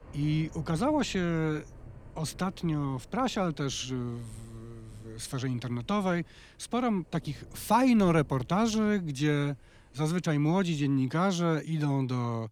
I ukazało się ostatnio w prasie, ale też w sferze internetowej, sporo takich fajno-reportaży, gdzie zazwyczaj młodzi dziennikarze idą do